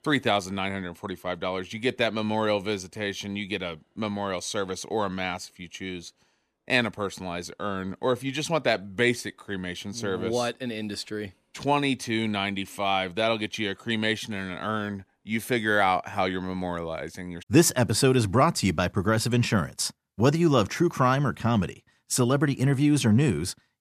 three thousand nine hundred and forty five dollars. You get that memorial visitation, you get a memorial service or a mass if you choose, and a personalized urn. Or if you just want that basic cremation service. What an industry. 2295. That'll get you a cremation and an urn. You figure out how you're memorializing your This episode is brought to you by Progressive Insurance. Whether you love true crime or comedy. Celebrity interviews or news,